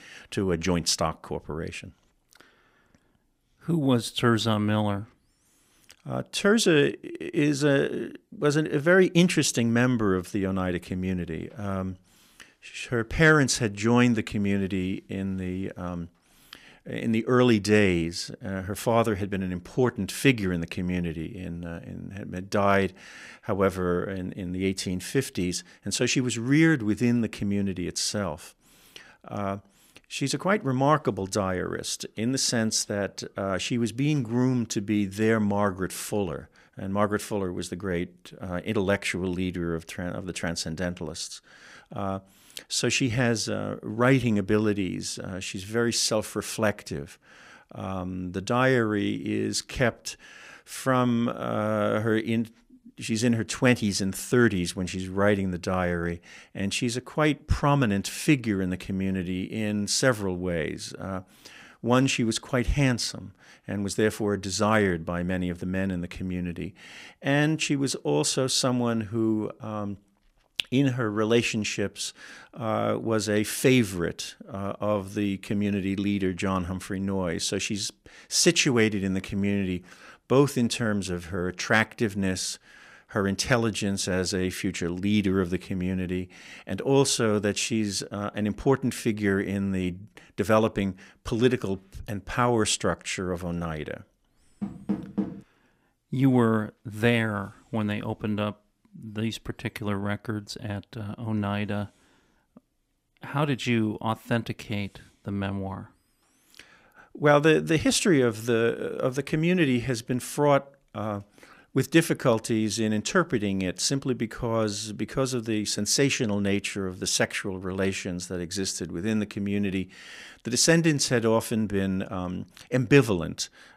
to a joint stock corporation. Who was Terza Miller? Uh, Terza is a, was a very interesting member of the Oneida community. Um... Her parents had joined the community in the um, in the early days. Uh, her father had been an important figure in the community. In, uh, in had died, however, in in the 1850s, and so she was reared within the community itself. Uh, she's a quite remarkable diarist in the sense that uh, she was being groomed to be their Margaret Fuller, and Margaret Fuller was the great uh, intellectual leader of, tran- of the transcendentalists. Uh, so she has uh, writing abilities uh, she 's very self reflective. Um, the diary is kept from uh, her she 's in her twenties and thirties when she 's writing the diary and she 's a quite prominent figure in the community in several ways uh, one, she was quite handsome and was therefore desired by many of the men in the community and she was also someone who um, in her relationships uh, was a favorite uh, of the community leader john humphrey noyes. so she's situated in the community, both in terms of her attractiveness, her intelligence as a future leader of the community, and also that she's uh, an important figure in the developing political and power structure of oneida. you were there when they opened up. These particular records at uh, Oneida, how did you authenticate the memoir well the The history of the of the community has been fraught uh, with difficulties in interpreting it simply because because of the sensational nature of the sexual relations that existed within the community. The descendants had often been um, ambivalent